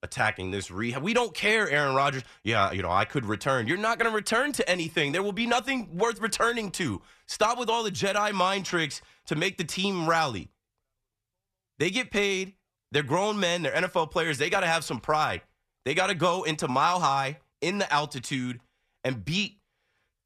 attacking this rehab. We don't care, Aaron Rodgers. Yeah, you know, I could return. You're not going to return to anything. There will be nothing worth returning to. Stop with all the Jedi mind tricks to make the team rally. They get paid, they're grown men, they're NFL players. They got to have some pride. They got to go into mile high in the altitude and beat